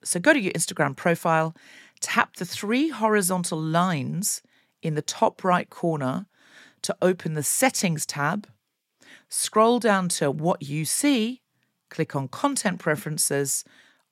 So go to your Instagram profile, tap the three horizontal lines in the top right corner to open the settings tab, scroll down to what you see. Click on content preferences,